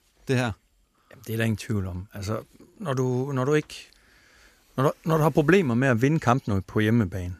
det her? Jamen, det er der ingen tvivl om. Altså, når du når du, ikke, når du når du har problemer med at vinde kampen på hjemmebane,